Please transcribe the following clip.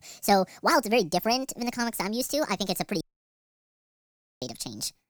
so while it's very different than the comics that i'm used to i think it's a pretty creative change